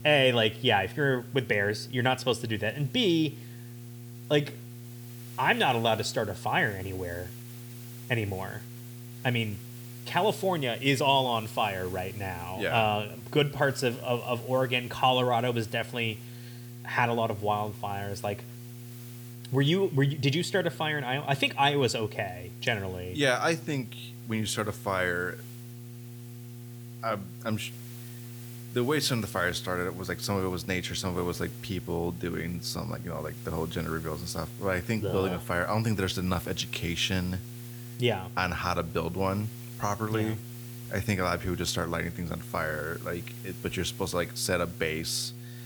a like yeah if you're with bears you're not supposed to do that and b like i'm not allowed to start a fire anywhere anymore i mean california is all on fire right now yeah. uh good parts of, of of oregon colorado was definitely had a lot of wildfires like were you, were you? Did you start a fire in Iowa? I think Iowa's okay generally. Yeah, I think when you start a fire, I'm, I'm sh- the way some of the fires started it was like some of it was nature, some of it was like people doing some like you know like the whole gender reveals and stuff. But I think Ugh. building a fire, I don't think there's enough education, yeah. on how to build one properly. Yeah. I think a lot of people just start lighting things on fire, like it but you're supposed to like set a base.